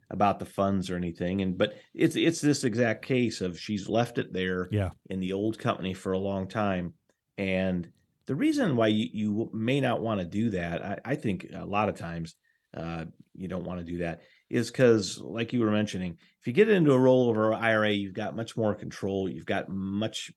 about the funds or anything and but it's it's this exact case of she's left it there yeah. in the old company for a long time and the reason why you, you may not want to do that, I, I think a lot of times uh you don't want to do that, is because like you were mentioning, if you get into a rollover IRA, you've got much more control, you've got much